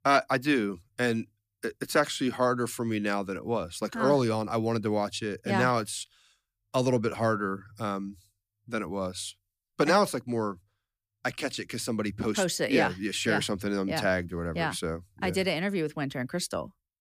Uh, I do. And it's actually harder for me now than it was. Like, oh. early on, I wanted to watch it and yeah. now it's a little bit harder um, than it was. But now it's like more, I catch it because somebody posts post it. Yeah. You yeah. yeah, share yeah. something and I'm yeah. tagged or whatever. Yeah. So, yeah. I did an interview with Winter and Crystal